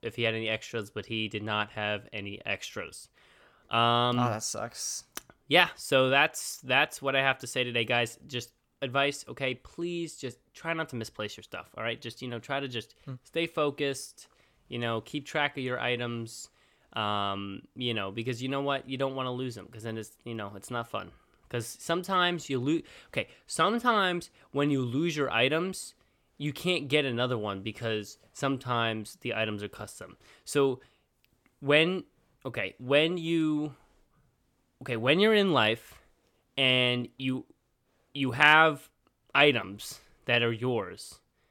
if he had any extras, but he did not have any extras. Um, oh, that sucks. Yeah. So that's that's what I have to say today, guys. Just. Advice, okay, please just try not to misplace your stuff, all right? Just, you know, try to just mm. stay focused, you know, keep track of your items, um, you know, because you know what? You don't want to lose them because then it's, you know, it's not fun. Because sometimes you lose, okay, sometimes when you lose your items, you can't get another one because sometimes the items are custom. So when, okay, when you, okay, when you're in life and you, you have items that are yours